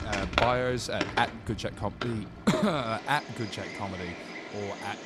bios at, at good chat comedy, comedy or at